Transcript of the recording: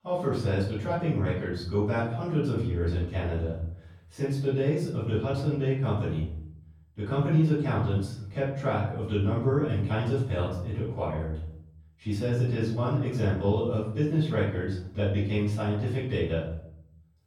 says the trapping records go back hundreds of years in Canada, since the days of the Hudson Bay Company. The company's accountants kept track of the number and kinds of pelts it acquired. She says it is one example of business records that became scientific data.